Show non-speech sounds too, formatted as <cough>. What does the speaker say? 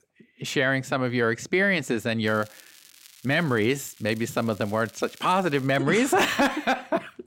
sharing some of your experiences and your memories maybe some of them weren't such positive memories <laughs>